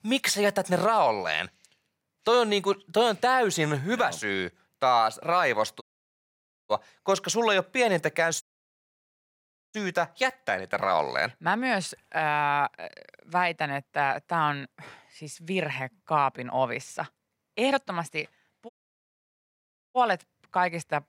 Miksi sä jätät ne raolleen? Toi on, niinku, toi on täysin hyvä no. syy taas raivostua, koska sulla ei ole pienintäkään syytä jättää niitä raolleen. Mä myös ää, väitän, että tämä on siis virhe kaapin ovissa. Ehdottomasti puolet kaikista